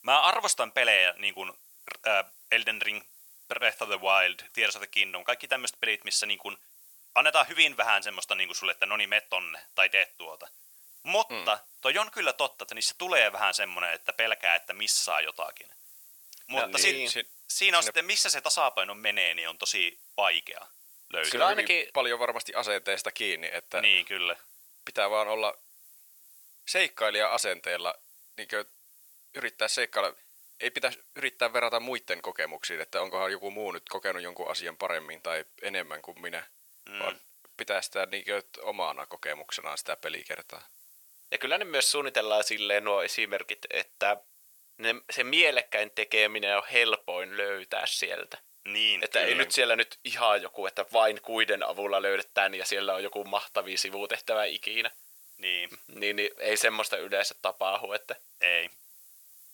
Mä arvostan pelejä niin kuin Elden Ring, Breath of the Wild, Tears of the Kingdom, kaikki tämmöiset pelit, missä niin kuin annetaan hyvin vähän semmoista niin kuin sulle, että no niin, tonne tai tee tuota. Mutta mm. toi on kyllä totta, että niissä tulee vähän semmoinen, että pelkää, että missaa jotakin. Mutta niin, si- si- si- si- si- siinä on ne- sitten, missä se tasapaino menee, niin on tosi vaikea löytää. Kyllä ainakin paljon varmasti asenteesta kiinni, että niin, kyllä. pitää vaan olla seikkailija asenteella, niin kuin yrittää seikkailla, ei pitäisi yrittää verrata muiden kokemuksiin, että onkohan joku muu nyt kokenut jonkun asian paremmin tai enemmän kuin minä, mm. vaan pitää sitä niin, omana kokemuksenaan sitä pelikertaa. Ja kyllä ne myös suunnitellaan silleen nuo esimerkit, että ne, se mielekkäin tekeminen on helpoin löytää sieltä. Niin, että niin. ei nyt siellä nyt ihan joku, että vain kuiden avulla löydetään ja siellä on joku mahtavi sivutehtävä ikinä. Niin. Niin, niin ei semmoista yleensä tapahdu, että ei